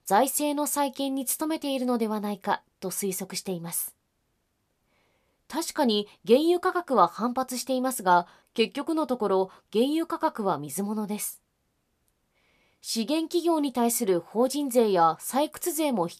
財政の再建に努めているのではないかと推測しています。確かに原油価格は反発していますが、結局のところ原油価格は水物です。資源企業に対する法人税や採掘税も